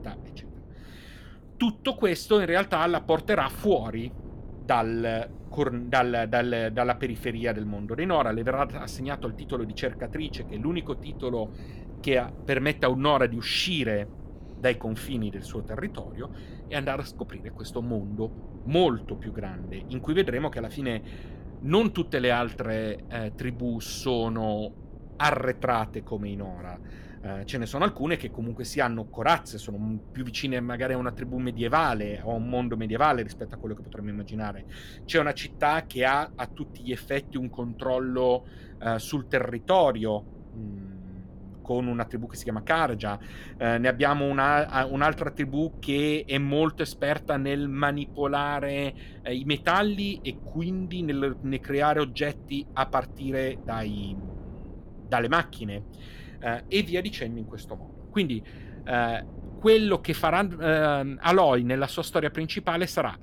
eccetera tutto questo in realtà la porterà fuori dal, dal, dal dalla periferia del mondo dei Nora le verrà assegnato il titolo di cercatrice che è l'unico titolo che permette a un'ora di uscire dai confini del suo territorio e andare a scoprire questo mondo molto più grande, in cui vedremo che alla fine non tutte le altre eh, tribù sono arretrate come in ora. Eh, ce ne sono alcune che comunque si hanno corazze, sono più vicine magari a una tribù medievale o a un mondo medievale rispetto a quello che potremmo immaginare. C'è una città che ha a tutti gli effetti un controllo eh, sul territorio. Con una tribù che si chiama Karja, eh, ne abbiamo una, un'altra tribù che è molto esperta nel manipolare eh, i metalli e quindi nel, nel creare oggetti a partire dai, dalle macchine eh, e via dicendo in questo modo. Quindi eh, quello che farà eh, Aloy nella sua storia principale sarà